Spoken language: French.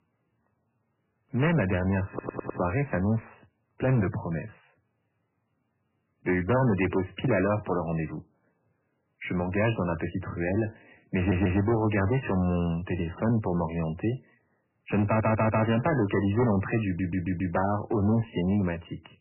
Mais ma dernière soirée s'annonce pleine de promesses. Le Uber me dépose pile à l'heure pour le rendez-vous. Je m'engage dans la petite ruelle, mais j'ai beau regarder sur mon téléphone pour m'orienter, je ne parviens pas à localiser l'entrée du bar au nom si énigmatique.